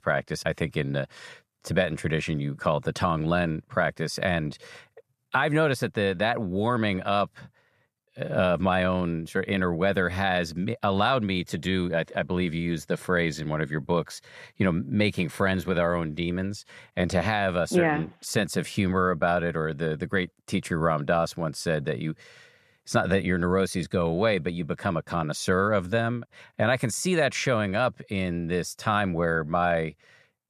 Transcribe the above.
practice. I think in the Tibetan tradition, you call it the Tonglen practice. And I've noticed that the that warming up of my own sort inner weather has allowed me to do. I, I believe you use the phrase in one of your books, you know, making friends with our own demons, and to have a certain yeah. sense of humor about it. Or the the great teacher Ram Das once said that you. It's not that your neuroses go away but you become a connoisseur of them and I can see that showing up in this time where my